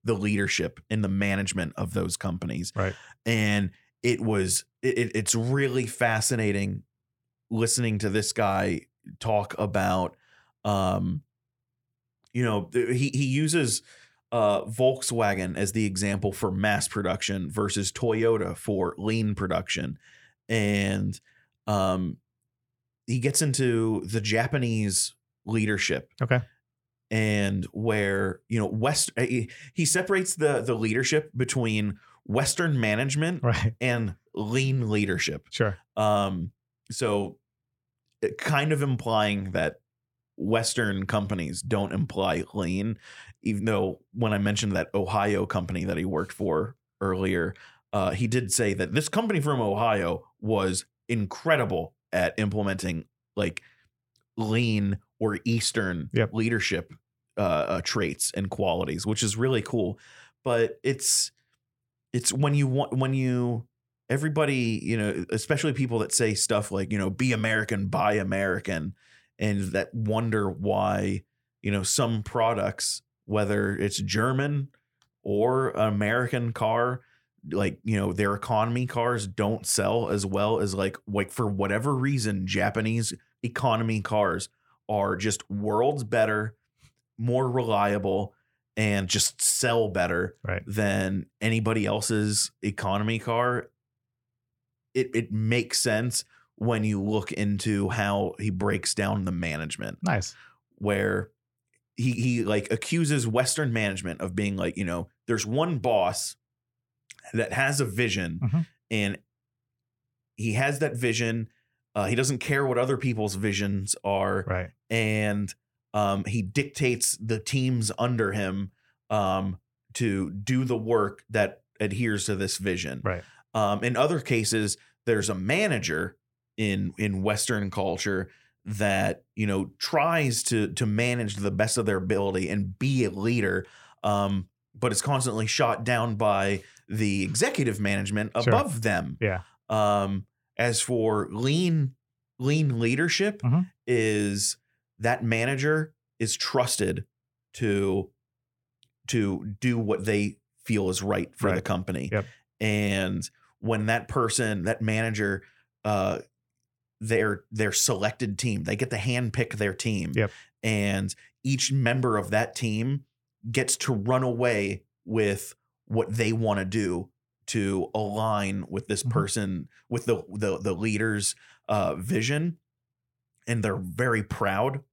the leadership and the management of those companies. Right. And it was it it's really fascinating listening to this guy talk about um you know he he uses uh Volkswagen as the example for mass production versus Toyota for lean production and um he gets into the Japanese leadership okay and where you know west he, he separates the the leadership between western management right. and lean leadership sure um so it kind of implying that western companies don't imply lean even though when i mentioned that ohio company that he worked for earlier uh he did say that this company from ohio was incredible at implementing like lean or eastern yep. leadership uh, uh traits and qualities which is really cool but it's it's when you want when you everybody you know especially people that say stuff like you know be American buy American and that wonder why you know some products whether it's German or American car like you know their economy cars don't sell as well as like like for whatever reason Japanese economy cars are just worlds better more reliable. And just sell better right. than anybody else's economy car. It it makes sense when you look into how he breaks down the management. Nice, where he he like accuses Western management of being like you know there's one boss that has a vision mm-hmm. and he has that vision. Uh, he doesn't care what other people's visions are. Right and. Um, he dictates the teams under him um, to do the work that adheres to this vision. Right. Um, in other cases, there's a manager in in Western culture that you know tries to to manage the best of their ability and be a leader, um, but it's constantly shot down by the executive management above sure. them. Yeah. Um, as for lean, lean leadership mm-hmm. is that manager is trusted to, to do what they feel is right for right. the company yep. and when that person that manager their uh, their selected team they get to hand pick their team yep. and each member of that team gets to run away with what they want to do to align with this mm-hmm. person with the the, the leader's uh, vision and they're very proud